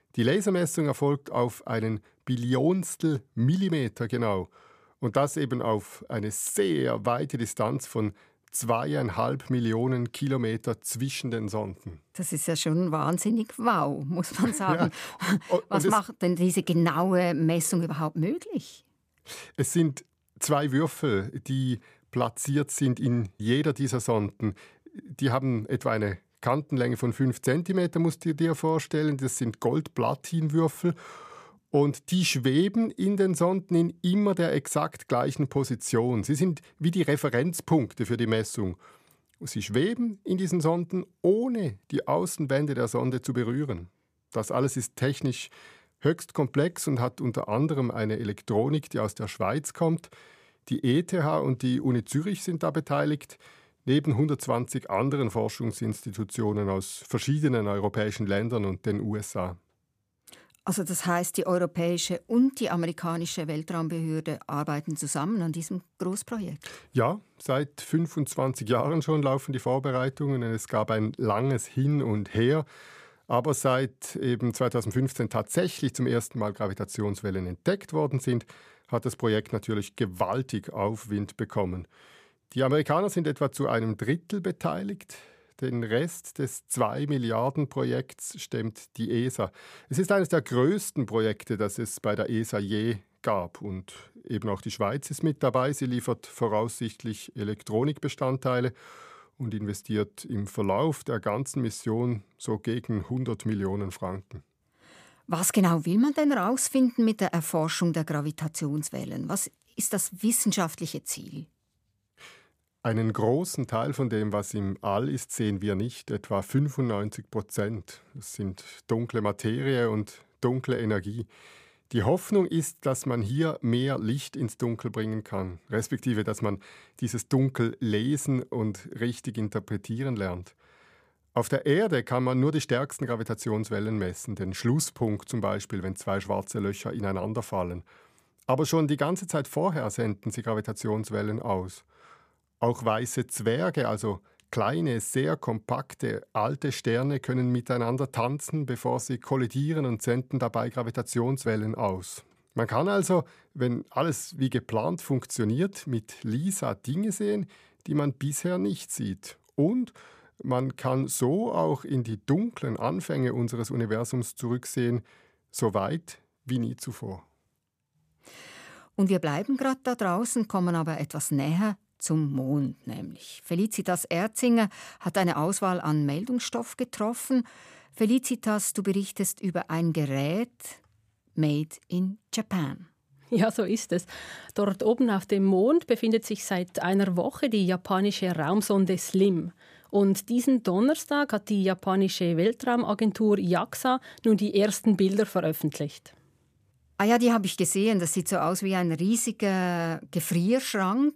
Die Lasermessung erfolgt auf einen Billionstel Millimeter genau und das eben auf eine sehr weite Distanz von zweieinhalb Millionen Kilometer zwischen den Sonden. Das ist ja schon wahnsinnig, wow, muss man sagen. Was macht denn diese genaue Messung überhaupt möglich? Es sind zwei Würfel, die platziert sind in jeder dieser Sonden. Die haben etwa eine Kantenlänge von 5 cm, muss dir dir vorstellen, das sind Goldplatinwürfel und die schweben in den Sonden in immer der exakt gleichen Position. Sie sind wie die Referenzpunkte für die Messung. Sie schweben in diesen Sonden ohne die Außenwände der Sonde zu berühren. Das alles ist technisch Höchst komplex und hat unter anderem eine Elektronik, die aus der Schweiz kommt. Die ETH und die Uni Zürich sind da beteiligt, neben 120 anderen Forschungsinstitutionen aus verschiedenen europäischen Ländern und den USA. Also das heißt, die Europäische und die Amerikanische Weltraumbehörde arbeiten zusammen an diesem Großprojekt. Ja, seit 25 Jahren schon laufen die Vorbereitungen. Es gab ein langes Hin und Her. Aber seit eben 2015 tatsächlich zum ersten Mal Gravitationswellen entdeckt worden sind, hat das Projekt natürlich gewaltig Aufwind bekommen. Die Amerikaner sind etwa zu einem Drittel beteiligt, den Rest des 2 Milliarden Projekts stemmt die ESA. Es ist eines der größten Projekte, das es bei der ESA je gab und eben auch die Schweiz ist mit dabei, sie liefert voraussichtlich Elektronikbestandteile. Und investiert im Verlauf der ganzen Mission so gegen 100 Millionen Franken. Was genau will man denn herausfinden mit der Erforschung der Gravitationswellen? Was ist das wissenschaftliche Ziel? Einen großen Teil von dem, was im All ist, sehen wir nicht. Etwa 95 Prozent das sind dunkle Materie und dunkle Energie. Die Hoffnung ist, dass man hier mehr Licht ins Dunkel bringen kann, respektive dass man dieses Dunkel lesen und richtig interpretieren lernt. Auf der Erde kann man nur die stärksten Gravitationswellen messen, den Schlusspunkt zum Beispiel, wenn zwei schwarze Löcher ineinander fallen. Aber schon die ganze Zeit vorher senden sie Gravitationswellen aus. Auch weiße Zwerge also. Kleine, sehr kompakte alte Sterne können miteinander tanzen, bevor sie kollidieren und senden dabei Gravitationswellen aus. Man kann also, wenn alles wie geplant funktioniert, mit Lisa Dinge sehen, die man bisher nicht sieht. Und man kann so auch in die dunklen Anfänge unseres Universums zurücksehen, so weit wie nie zuvor. Und wir bleiben gerade da draußen, kommen aber etwas näher. Zum Mond nämlich. Felicitas Erzinger hat eine Auswahl an Meldungsstoff getroffen. Felicitas, du berichtest über ein Gerät made in Japan. Ja, so ist es. Dort oben auf dem Mond befindet sich seit einer Woche die japanische Raumsonde Slim. Und diesen Donnerstag hat die japanische Weltraumagentur JAXA nun die ersten Bilder veröffentlicht. Ah ja, die habe ich gesehen. Das sieht so aus wie ein riesiger